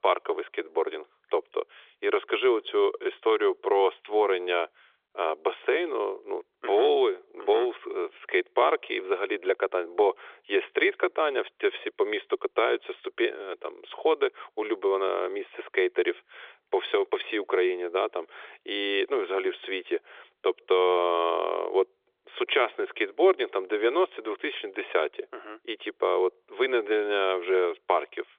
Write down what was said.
парковий скейтбордінг. Тобто і розкажи оцю історію про створення е, басейну. Ну поли, бо в і взагалі для катань, бо є стріт катання. всі по місту катаються, ступі там сходи улюблене місце скейтерів. По всій Україні, ну і взагалі в світі. Тобто сучасний скейтбординг там 90-2010. І, типу, винайдення вже парків.